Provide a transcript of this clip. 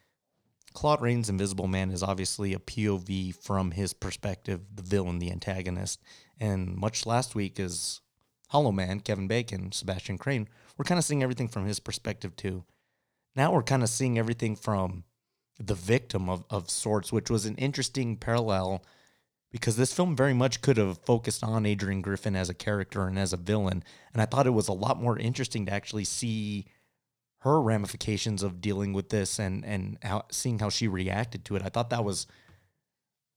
Claude Rain's Invisible Man is obviously a POV from his perspective, the villain, the antagonist. And much last week is Hollow Man, Kevin Bacon, Sebastian Crane, we're kind of seeing everything from his perspective too. Now we're kind of seeing everything from the victim of, of sorts, which was an interesting parallel. Because this film very much could have focused on Adrian Griffin as a character and as a villain, and I thought it was a lot more interesting to actually see her ramifications of dealing with this and and how, seeing how she reacted to it. I thought that